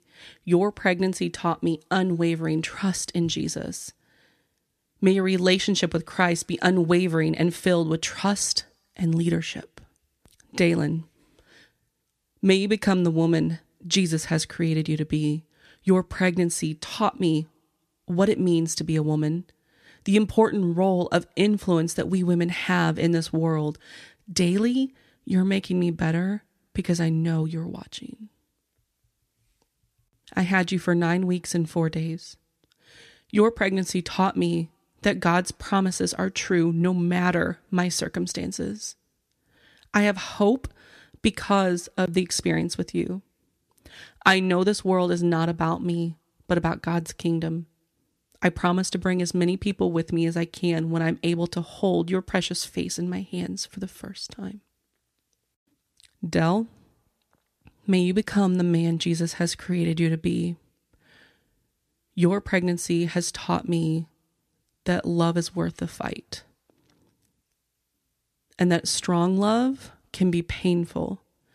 Your pregnancy taught me unwavering trust in Jesus. May your relationship with Christ be unwavering and filled with trust and leadership. Dalen, may you become the woman Jesus has created you to be. Your pregnancy taught me what it means to be a woman, the important role of influence that we women have in this world. Daily, you're making me better because I know you're watching. I had you for nine weeks and four days. Your pregnancy taught me that God's promises are true no matter my circumstances. I have hope because of the experience with you. I know this world is not about me, but about God's kingdom. I promise to bring as many people with me as I can when I'm able to hold your precious face in my hands for the first time. Dell, may you become the man Jesus has created you to be. Your pregnancy has taught me that love is worth the fight. And that strong love can be painful.